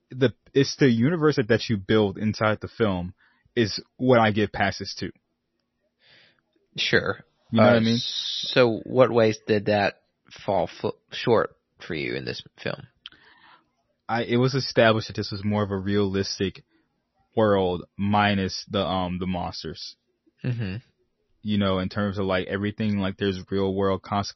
the it's the universe that, that you build inside the film is what I give passes to. Sure, you know uh, what I mean. So, what ways did that fall f- short for you in this film? I it was established that this was more of a realistic world minus the um the monsters mm-hmm. you know in terms of like everything like there's real world